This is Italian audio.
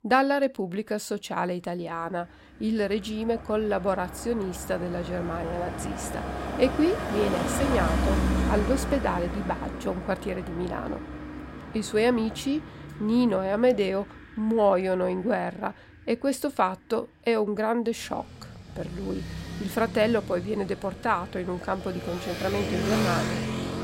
dalla Repubblica Sociale Italiana, il regime collaborazionista della Germania nazista, e qui viene assegnato all'ospedale di Baggio, un quartiere di Milano. I suoi amici, Nino e Amedeo, muoiono in guerra, e questo fatto è un grande shock per lui. Il fratello poi viene deportato in un campo di concentramento in Germania,